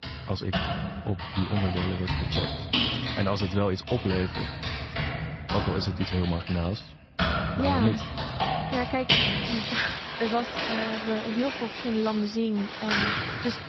als ik op die onderdelen word gecheckt. En als het wel iets oplevert, ook al is het iets heel marginaals, waarom ja. niet? Ja, kijk, het was, uh, we in heel veel verschillende landen zien en dus